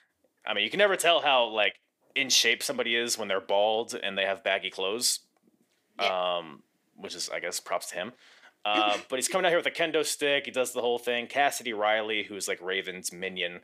I mean, you can never tell how like in shape somebody is when they're bald and they have baggy clothes um, which is I guess props to him uh, but he's coming out here with a kendo stick he does the whole thing Cassidy Riley, who's like Raven's minion